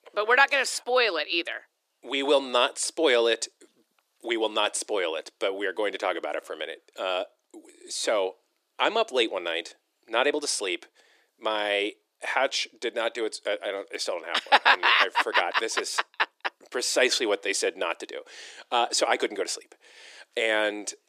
but we're not gonna spoil it either we will not spoil it we will not spoil it but we are going to talk about it for a minute uh, so i'm up late one night not able to sleep my hatch did not do its uh, i don't I still don't have one i forgot this is Precisely what they said not to do. Uh, so I couldn't go to sleep. And